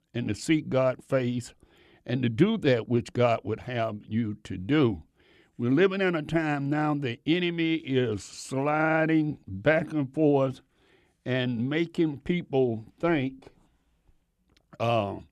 and to seek God's face and to do that which god would have you to do we're living in a time now the enemy is sliding back and forth and making people think uh,